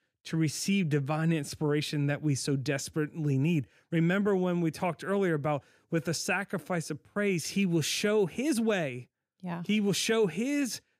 to receive divine inspiration that we so desperately need. Remember when we talked earlier about with the sacrifice of praise he will show his way. Yeah. He will show his